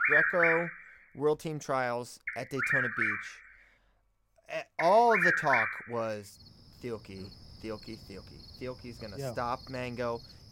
Greco world team trials at Daytona Beach all of the talk was thioki theoki thioki thioki's gonna yeah. stop mango